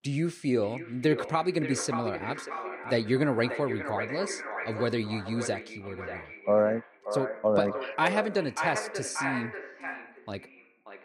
do you feel they're probably going to be similar apps that you're going to rank for regardless of whether you use that keyword or not. All right. So, All right. I haven't done a test to see, like,